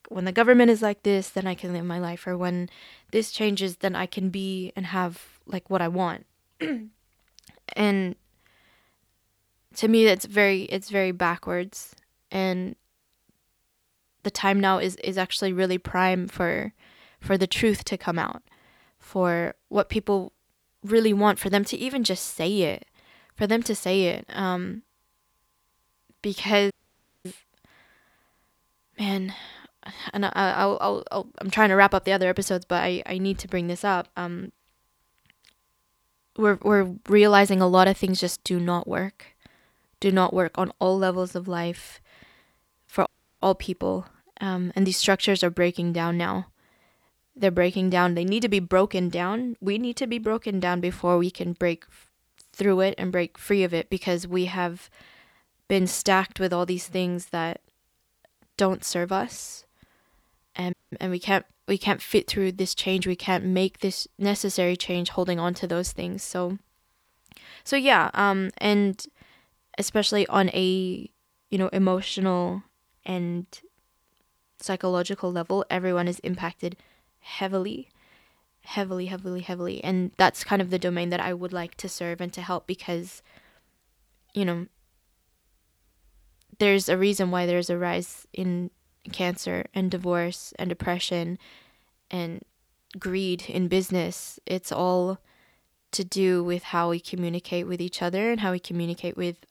when the government is like this, then I can live my life. Or when this changes, then I can be and have like what I want. and, to me that's very it's very backwards and the time now is is actually really prime for for the truth to come out for what people really want for them to even just say it for them to say it um because man and i i I'll, I'll, I'll I'm trying to wrap up the other episodes but i i need to bring this up um we're we're realizing a lot of things just do not work do not work on all levels of life for all people um, and these structures are breaking down now they're breaking down they need to be broken down we need to be broken down before we can break through it and break free of it because we have been stacked with all these things that don't serve us and, and we can't we can't fit through this change we can't make this necessary change holding on to those things so so yeah um, and Especially on a, you know, emotional and psychological level, everyone is impacted heavily, heavily, heavily, heavily. And that's kind of the domain that I would like to serve and to help because you know, there's a reason why there's a rise in cancer and divorce and depression and greed in business. It's all. To do with how we communicate with each other and how we communicate with